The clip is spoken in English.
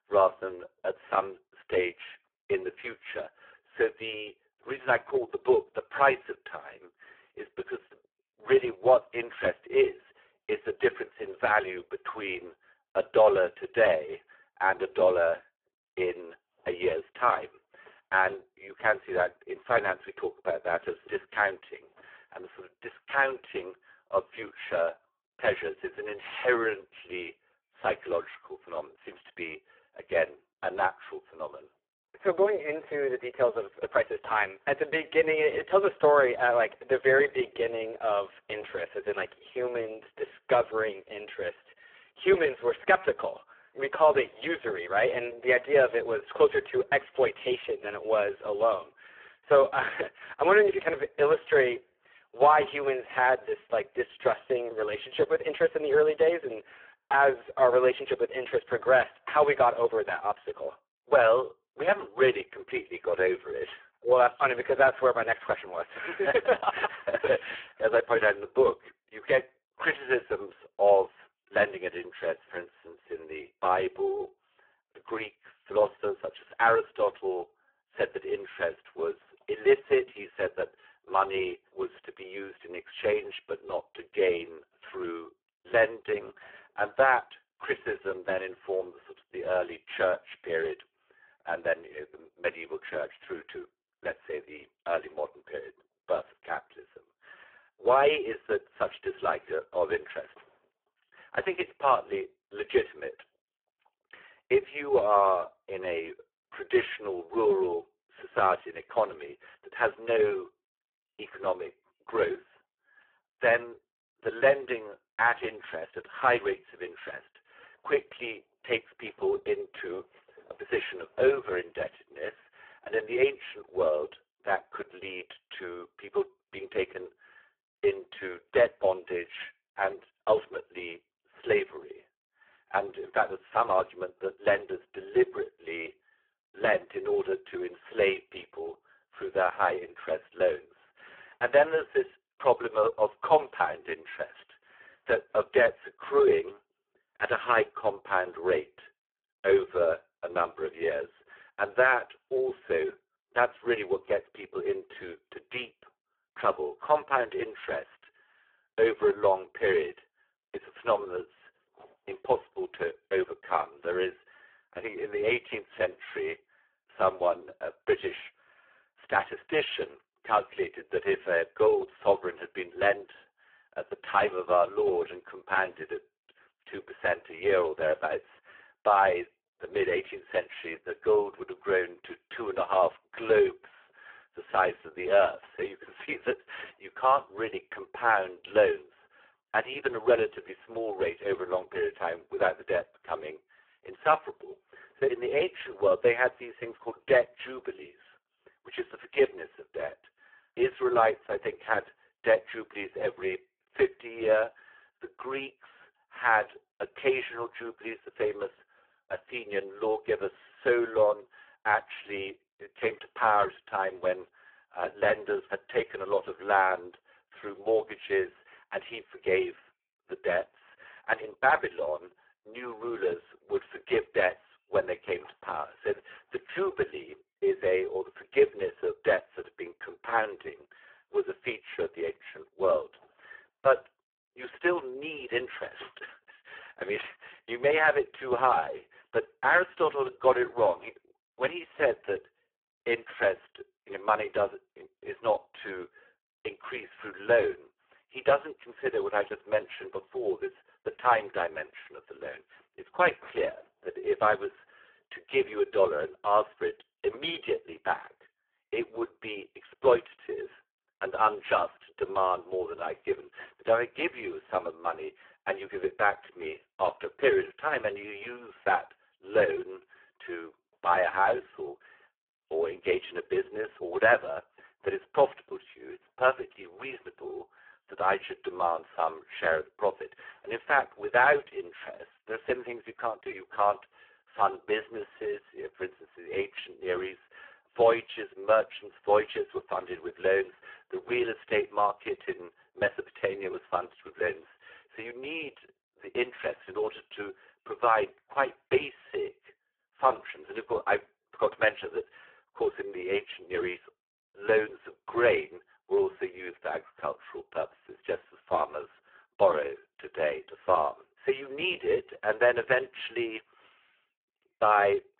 rather than at some stage. In the future. So, the reason I called the book The Price of Time is because the, really what interest is, is the difference in value between a dollar today and a dollar in a year's time. And you can see that in finance, we talk about that as discounting. And the sort of discounting of future pleasures is an inherently psychological phenomenon, it seems to be, again, a natural phenomenon. So, going into the details of the price's time, at the beginning, it tells a story at like the very beginning of interest, as in like humans discovering interest. Humans were skeptical. We called it usury, right? And the idea of it was closer to exploitation than it was alone. So, uh, I'm wondering if you kind of illustrate why humans had this like distrusting relationship with interest in the early days. And as our relationship with interest progressed, how we got over that obstacle. Well, we haven't really completely got over it. well, that's funny because that's where my next question was. as i point out in the book, you get criticisms of lending at interest, for instance, in the bible. the greek philosophers, such as aristotle, said that interest was illicit. he said that money was to be used in exchange, but not to gain through lending. and that criticism then informed the sort of the early church period. And then you know the medieval church, through to let's say the early modern period, birth of capitalism. Why is there such a dislike of interest? I think it's partly legitimate. If you are in a traditional rural society and economy that has no economic growth, then. The lending at interest, at high rates of interest, quickly takes people into a position of over indebtedness. And in the ancient world, that could lead to people being taken into debt bondage and ultimately slavery. And in fact, there's some argument that lenders deliberately lent in order to enslave people through their high interest loans. And then there's this. Problem of, of compound interest—that of debts accruing at a high compound rate over a number of years—and that also, that's really what gets people into to deep trouble. Compound interest over a long period is a phenomenon that's impossible to overcome. There is, I think, in the 18th century, someone, a British statistician. Calculated that if a gold sovereign had been lent at the time of our Lord and compounded at 2% a year or thereabouts, by the mid 18th century, the gold would have grown to two and a half globes the size of the earth. So you can see that you can't really compound loans at even a relatively small rate over a long period of time without the debt becoming insufferable. So in the ancient world, they had these things called debt jubilees, which is the forgiveness of debt. Israelites I think had debt jubilees every 50 year the Greeks had occasional jubilees the famous Athenian lawgiver Solon actually came to power at a time when uh, lenders had taken a lot of land through mortgages and he forgave the debts and in Babylon New rulers would forgive debts when they came to power. So the jubilee is a, or the forgiveness of debts that have been compounding, was a feature of the ancient world. But you still need interest. I mean, you may have it too high. But Aristotle got it wrong he, when he said that interest, you know, money does, is not to increase through loan. He doesn't consider what I just mentioned before. This the time dimension of the loan. It's quite clear that if I was to give you a dollar and ask for it immediately back, it would be exploitative and unjust to demand more than I'd given. But if I give you a sum of money and you give it back to me after a period of time, and you use that loan to buy a house or or engage in a business or whatever that is profitable to you, it's perfectly reasonable. That I should demand some share of the profit. And in fact, without interest, there are so many things you can't do. You can't fund businesses. For instance, in the ancient Near East, Voyages, merchants' voyages were funded with loans. The real estate market in Mesopotamia was funded with loans. So you need the interest in order to provide quite basic functions. And of course, I forgot to mention that, of course, in the ancient Near East, loans of grain were also used for agricultural purposes, just as farmers borrow today to farm. So you need it, and then eventually, by